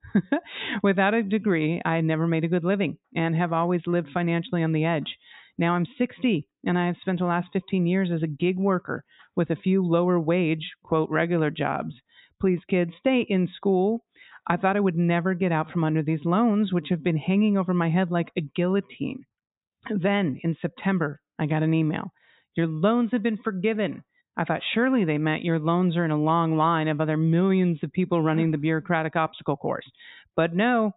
Without a degree, I never made a good living and have always lived financially on the edge. Now I'm 60 and I have spent the last 15 years as a gig worker with a few lower wage, quote, regular jobs. Please, kids, stay in school. I thought I would never get out from under these loans, which have been hanging over my head like a guillotine. Then in September, I got an email Your loans have been forgiven. I thought surely they meant your loans are in a long line of other millions of people running the bureaucratic obstacle course. But no,